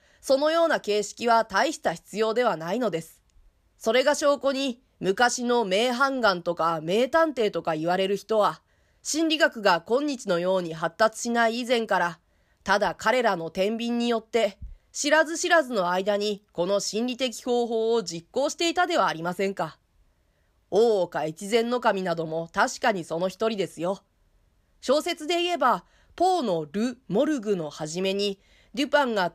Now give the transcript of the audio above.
そのような形式は大した必要ではないのです。それが証拠に、昔の名判官とか名探偵とか言われる人は、心理学が今日のように発達しない以前から、ただ彼らの天秤によって、知らず知らずの間に、この心理的方法を実行していたではありませんか。大岡越前神なども確かにその一人ですよ。小説で言えば、ポーのル・モルグの初めに、デュパンが